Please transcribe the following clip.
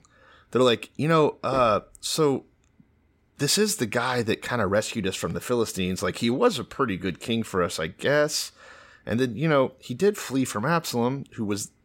they're like you know uh, so this is the guy that kind of rescued us from the philistines like he was a pretty good king for us i guess and then you know he did flee from absalom who was